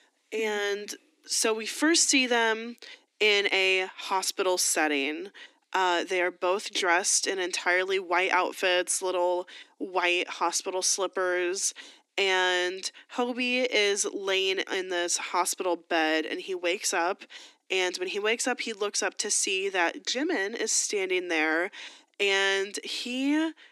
And so we first see them in a hospital setting. Uh, they are both dressed in entirely white outfits, little white hospital slippers. And Hobie is laying in this hospital bed and he wakes up. And when he wakes up, he looks up to see that Jimin is standing there and he